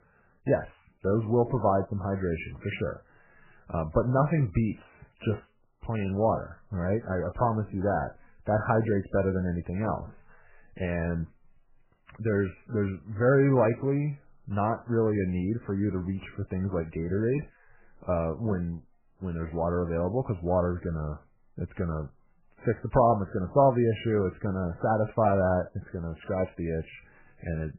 yes those will provide some hydration for sure uh, but nothing beats just plain water all right I, I promise you that that hydrates better than anything else and there's there's very likely not really a need for you to reach for things like gatorade uh, when when there's water available because water is gonna it's gonna fix the problem it's going to solve the issue it's going to satisfy that it's going to scratch the itch and it,